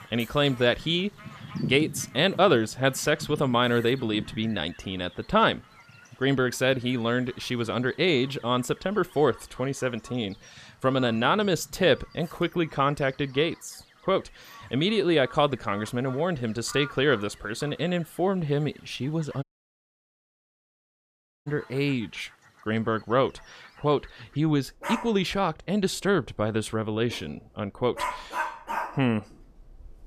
and he claimed that he gates and others had sex with a minor they believed to be 19 at the time greenberg said he learned she was under age on september 4th 2017 from an anonymous tip and quickly contacted gates quote immediately i called the congressman and warned him to stay clear of this person and informed him she was under age. Greenberg wrote, quote, He was equally shocked and disturbed by this revelation. Hmm. Hmm.